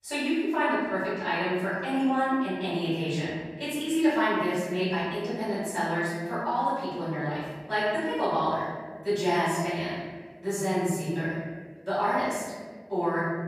so you can find the perfect item for anyone and any occasion. It's easy to find gifts made by independent sellers for all the people in your life, like the pickleballer, the jazz fan, the zen seeker, the artist, or